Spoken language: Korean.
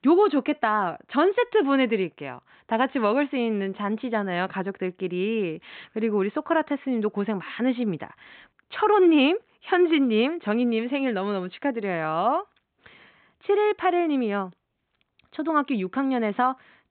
요거 좋겠다. 전 세트 보내드릴게요. 다 같이 먹을 수 있는 잔치잖아요. 가족들끼리. 그리고 우리 소크라테스님도 고생 많으십니다. 철호님 현지님, 정희님 생일 너무너무 축하드려요. 7일, 8일님이요. 초등학교 6학년에서